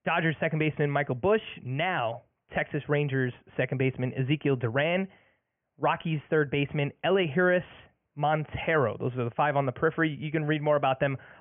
Dodgers second baseman Michael Bush, now. Texas Rangers second baseman Ezekiel Duran, Rockies third baseman Eli harris Montero. Those are the five on the periphery. You can read more about them